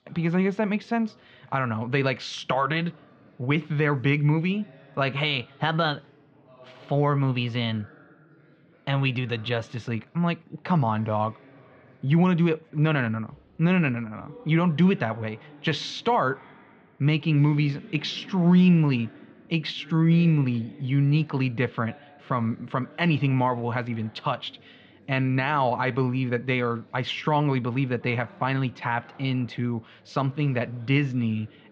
because I guess that makes sense. I don't know. They like started with their big movie. Like, hey, how about four movies in and we do the Justice League? I'm like, come on, dog. You want to do it? No, no, no, no, no, no. No, no, no, no, no. You don't do it that way. Just start making movies extremely extremely uniquely different from from anything marvel has even touched and now i believe that they are i strongly believe that they have finally tapped into something that disney